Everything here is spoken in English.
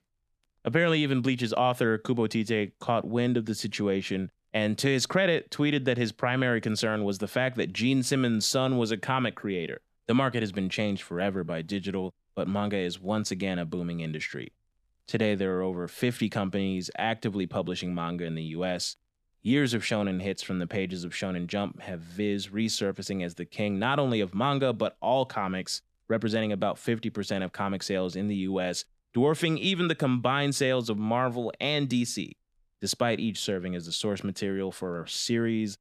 Apparently, even Bleach's author, Kubo Tite, caught wind of the situation and, to his credit, tweeted that his primary concern was the fact that Gene Simmons' son was a comic creator. The market has been changed forever by digital, but manga is once again a booming industry. Today, there are over 50 companies actively publishing manga in the U.S years of shonen hits from the pages of shonen jump have viz resurfacing as the king not only of manga but all comics representing about 50% of comic sales in the us dwarfing even the combined sales of marvel and dc despite each serving as the source material for a series